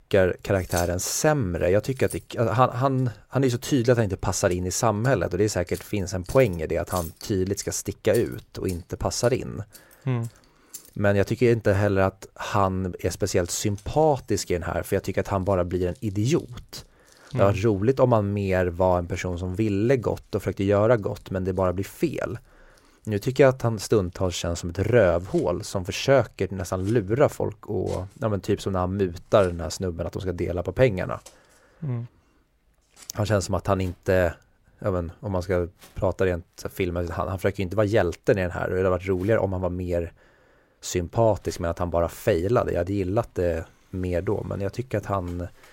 karaktären sämre. Jag tycker att det, han, han, han är så tydlig att han inte passar in i samhället. Och det är säkert, finns en poäng i det, att han tydligt ska sticka ut och inte passar in. Mm. Men jag tycker inte heller att han är speciellt sympatisk i den här. För jag tycker att han bara blir en idiot. Det var mm. roligt om han mer var en person som ville gott och försökte göra gott. Men det bara blir fel. Nu tycker jag att han stundtals känns som ett rövhål som försöker nästan lura folk. och ja, men Typ som när han mutar den här snubben att de ska dela på pengarna. Mm. Han känns som att han inte, även om man ska prata rent filmen han, han försöker inte vara hjälten i den här. Och det hade varit roligare om han var mer sympatisk men att han bara failade. Jag hade gillat det mer då men jag tycker att han,